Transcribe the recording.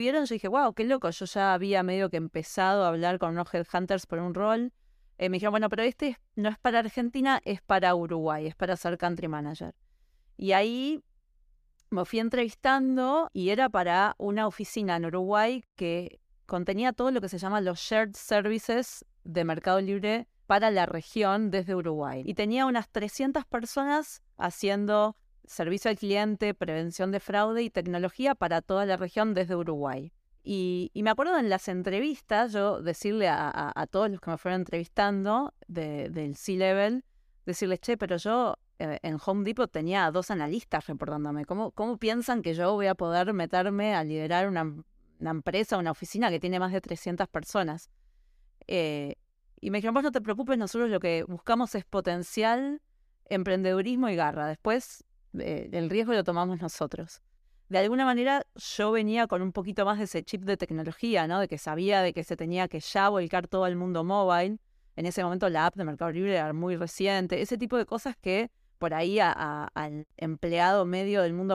yo dije, wow, qué loco, yo ya había medio que empezado a hablar con unos Hunters por un rol. Eh, me dijeron, bueno, pero este no es para Argentina, es para Uruguay, es para ser country manager. Y ahí me fui entrevistando y era para una oficina en Uruguay que contenía todo lo que se llama los shared services de Mercado Libre. Para la región desde Uruguay. Y tenía unas 300 personas haciendo servicio al cliente, prevención de fraude y tecnología para toda la región desde Uruguay. Y, y me acuerdo en las entrevistas, yo decirle a, a, a todos los que me fueron entrevistando de, del C-Level, decirle, che, pero yo eh, en Home Depot tenía dos analistas reportándome. ¿Cómo, ¿Cómo piensan que yo voy a poder meterme a liderar una, una empresa, una oficina que tiene más de 300 personas? Eh, y me dijeron, vos no te preocupes, nosotros lo que buscamos es potencial, emprendedurismo y garra. Después eh, el riesgo lo tomamos nosotros. De alguna manera, yo venía con un poquito más de ese chip de tecnología, ¿no? De que sabía de que se tenía que ya volcar todo el mundo móvil. En ese momento la app de Mercado Libre era muy reciente, ese tipo de cosas que por ahí a, a, al empleado medio del